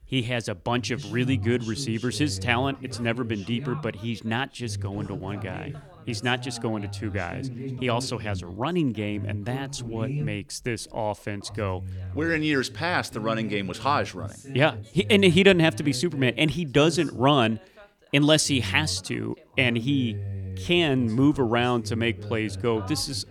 he has a bunch of really good receivers his talent it's never been deeper but he's not just going to one guy he's not just going to two guys he also has a running game and that's what makes this offense go where in years past the running game was hodge running yeah he, and he doesn't have to be superman and he doesn't run unless he has to and he can move around to make plays go. This is